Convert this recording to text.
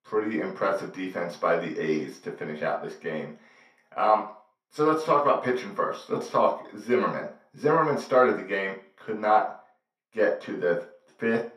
pretty impressive defense by the a's to finish out this game um, so let's talk about pitching first let's talk zimmerman zimmerman started the game could not get to the fifth